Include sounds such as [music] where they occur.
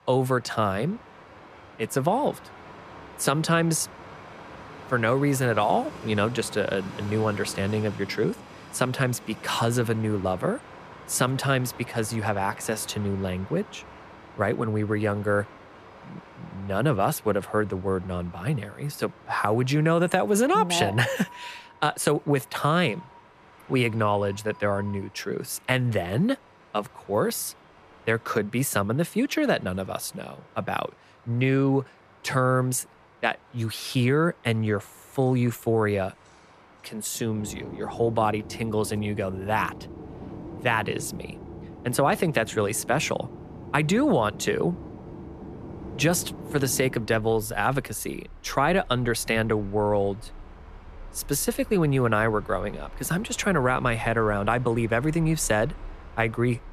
over time, it's evolved. Sometimes for no reason at all you know just a, a new understanding of your truth sometimes because of a new lover sometimes because you have access to new language right when we were younger none of us would have heard the word non-binary so how would you know that that was an option nah. [laughs] uh, so with time we acknowledge that there are new truths and then of course there could be some in the future that none of us know about new terms that you hear and your full euphoria consumes you. Your whole body tingles and you go, that, that is me. And so I think that's really special. I do want to, just for the sake of devil's advocacy, try to understand a world specifically when you and I were growing up, because I'm just trying to wrap my head around I believe everything you've said, I agree